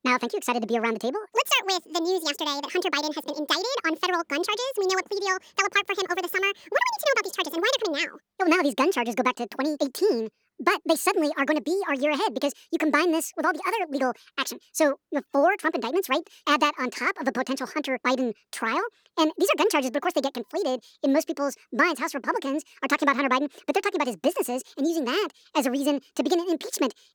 Nyla, thank you. Excited to be around the table. Let's start with the news yesterday that Hunter Biden has been indicted on federal gun charges. We know a plea deal fell apart for him over the summer. What do we need to know about these charges and why they're coming now? Well, now these gun charges go back to 2018, but they suddenly are going to be our year ahead because you combine this with all the other legal action. So, you have four Trump indictments, right? Add that on top of a potential Hunter Biden trial. And these are gun charges, but of course they get conflated in most people's minds. House Republicans are talking about Hunter Biden, but they're talking about his businesses and using that as a reason to begin an impeachment